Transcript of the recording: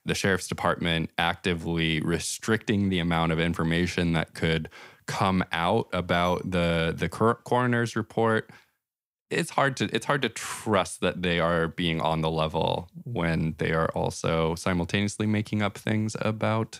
the sheriff's department actively restricting the amount of information that could come out about the the coroner's report. It's hard to it's hard to trust that they are being on the level when they are also simultaneously making up things about